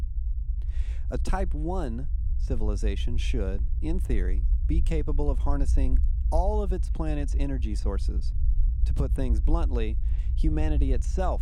A type 1 civilization should, in theory, be capable of harnessing all of its planet's energy sources. To put things bluntly, humanity